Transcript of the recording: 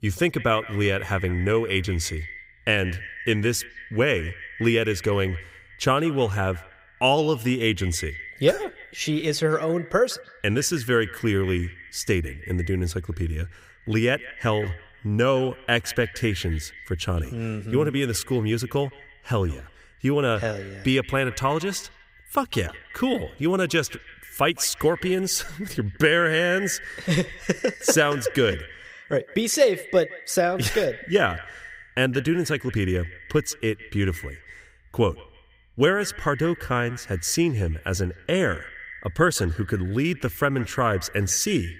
You think about Liette having no agency. And in this way, Liette is going, Chani will have all of the agency. Yeah, she is her own person. And this is very clearly stated in the Dune Encyclopedia, Liette held no expectations for Chani. Mm-hmm. You want to be in the school musical? Hell yeah. You want to Hell yeah. be a planetologist? Fuck yeah. Cool. You wanna just fight scorpions with your bare hands? sounds good. All right. Be safe, but sounds yeah. good. Yeah. And the Dune Encyclopedia puts it beautifully. Quote, whereas Pardot Kynes had seen him as an heir a person who could lead the Fremen tribes and see